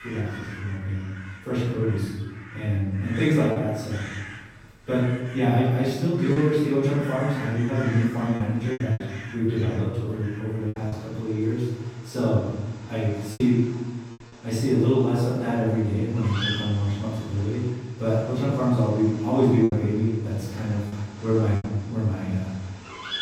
access to Winnebago, Fresh produce and, and things like that. So, but yeah, I, I still do oversee Ho Chunk Farms. I do have a new farm manager that we've developed over the, over the past couple of years. So, I see. I see a little less of that every day when I take on more responsibility, but Ho Chunk Farms will be, always be my baby. That's kind of where my where my uh,